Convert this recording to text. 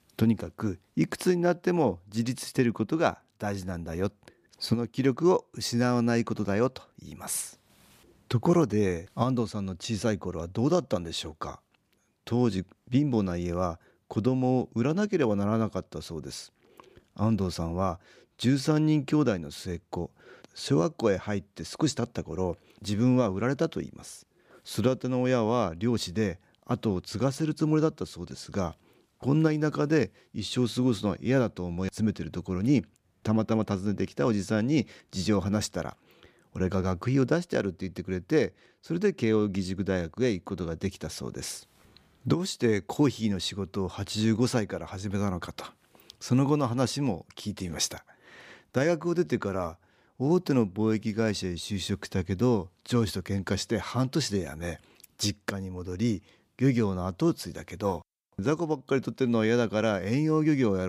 とにかくいくつになっても自立していることが大事なんだよその気力を失わないことだよとと言いますところで安藤さんの小さい頃はどうだったんでしょうか当時貧乏なななな家は子供を売ららければならなかったそうです安藤さんは13人兄弟の末っ子小学校へ入って少し経った頃自分は売られたと言います育ての親は漁師で後を継がせるつもりだったそうですがこんな田舎で一生過ごすのは嫌だと思い集めているところにたまたま訪ねてきたおじさんに事情を話したら俺が学費を出してあるって言ってくれてそれで慶應義塾大学へ行くことができたそうですどうしてコーヒーの仕事を85歳から始めたのかとその後の話も聞いてみました大学を出てから大手の貿易会社へ就職したけど上司と喧嘩して半年で辞め実家に戻り漁業の後を継いだけど雑魚ばっかりとっているのは嫌だから遠洋漁業をや